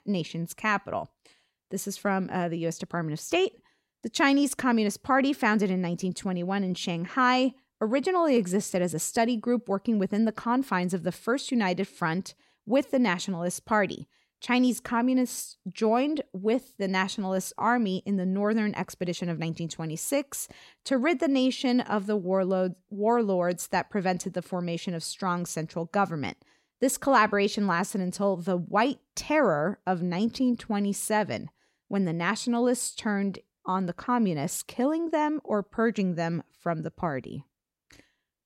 nation's capital. This is from uh, the U.S. Department of State the chinese communist party founded in 1921 in shanghai originally existed as a study group working within the confines of the first united front with the nationalist party. chinese communists joined with the nationalist army in the northern expedition of 1926 to rid the nation of the warlords that prevented the formation of strong central government. this collaboration lasted until the white terror of 1927 when the nationalists turned on the communists, killing them or purging them from the party.